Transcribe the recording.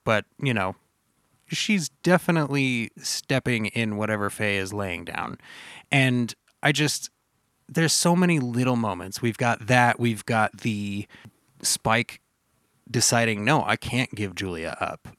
but, you know, she's definitely stepping in whatever Faye is laying down. And I just, there's so many little moments. We've got that, we've got the spike deciding no i can't give julia up